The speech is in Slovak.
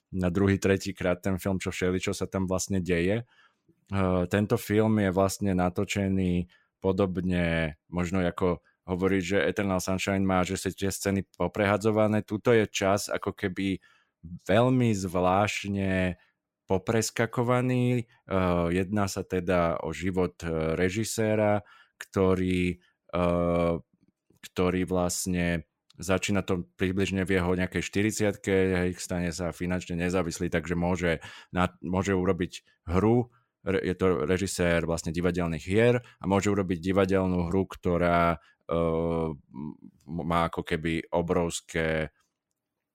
na druhý, tretí krát ten film, čo všeli, čo sa tam vlastne deje. Tento film je vlastne natočený podobne možno ako hovoriť, že Eternal Sunshine má, že sú tie scény poprehadzované. Tuto je čas, ako keby Veľmi zvláštne popreskakovaný. Uh, jedná sa teda o život režiséra, ktorý, uh, ktorý vlastne začína to približne v jeho nejakej 40, ich stane sa finančne nezávislý, takže môže, na, môže urobiť hru. Re, je to režisér vlastne divadelných hier a môže urobiť divadelnú hru, ktorá uh, má ako keby obrovské.